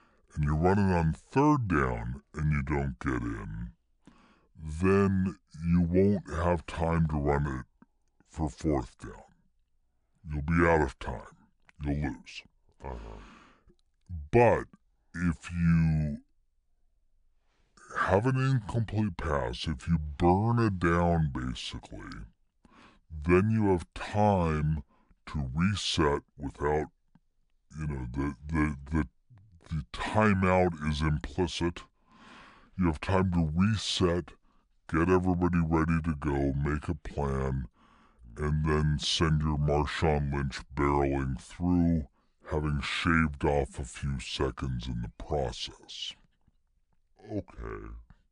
and you run it on third down and you don't get in then you won't have time to run it for fourth down You'll be out of time. You'll lose. Uh-huh. But if you have an incomplete pass, if you burn it down, basically, then you have time to reset. Without, you know, the the the the timeout is implicit. You have time to reset. Get everybody ready to go. Make a plan, mm-hmm. and then send your Marshawn Lynch barreling through, having shaved off a few seconds in the process. Okay.